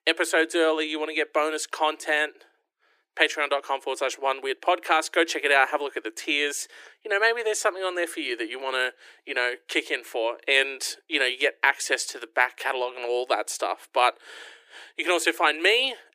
episodes early, you want to get bonus content, patreon.com forward slash one weird podcast. Go check it out, have a look at the tiers. You know, maybe there's something on there for you that you want to, you know, kick in for, and, you know, you get access to the back catalog and all that stuff. But, you can also find me